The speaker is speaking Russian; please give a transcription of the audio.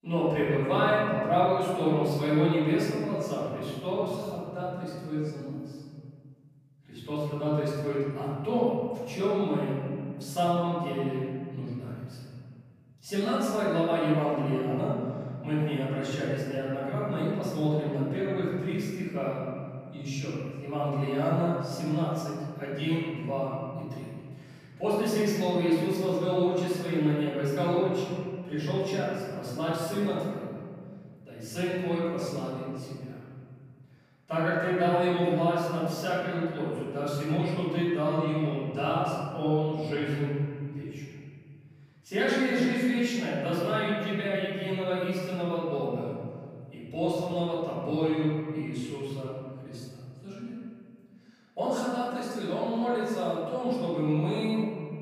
Но, пребывая по правую сторону своего Небесного Отца, Христос ходатайствует за нас. Христос ходатайствует о том, в чем мы в самом деле нуждаемся. 17 глава Евангелияна. Мы к ней обращались неоднократно. И посмотрим на первых три стиха еще раз. Евангелияна 17, 1, 2 и 3. «После сих слов Иисус возвел очи свои на небо и сказал, «Отче!» Пришел час, прославь Сына Твоего, да и Сын Твой прославит Тебя. Так как Ты дал Ему власть над всякою плотью, да всему, что Ты дал Ему, даст Он жизнь вечную. Сия же есть жизнь вечная, да знаю Тебя, единого истинного Бога, и посланного Тобою Иисуса Христа». Слышите? Он ходатайствует, он молится о том, чтобы мы